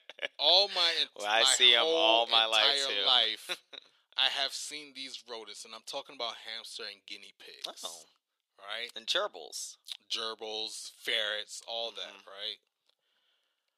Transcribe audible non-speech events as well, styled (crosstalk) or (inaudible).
(laughs) all my, (laughs) well, I my see them all my entire life, too. (laughs) life. I have seen these rodents, and I'm talking about hamster and guinea pigs. Oh. Right. And gerbils. Gerbils, ferrets, all mm-hmm. that. Right.